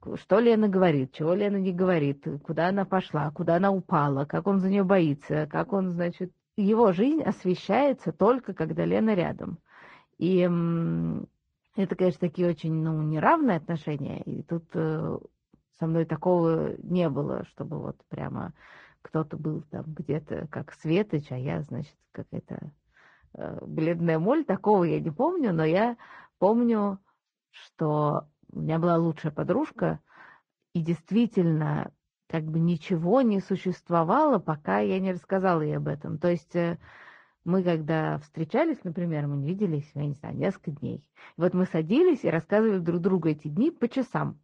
Что Лена говорит, чего Лена не говорит, куда она пошла, куда она упала, как он за нее боится, как он, значит, его жизнь освещается только, когда Лена рядом. И это, конечно, такие очень ну, неравные отношения. И тут со мной такого не было, чтобы вот прямо кто-то был там где-то как светоч, а я значит какая-то бледная моль. Такого я не помню, но я помню, что у меня была лучшая подружка и действительно как бы ничего не существовало, пока я не рассказала ей об этом. То есть мы когда встречались, например, мы не виделись, я не знаю, несколько дней. И вот мы садились и рассказывали друг другу эти дни по часам.